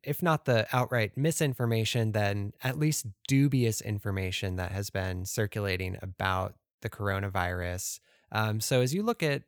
if not the outright misinformation then at least dubious information that has been circulating about the coronavirus um, so as you look at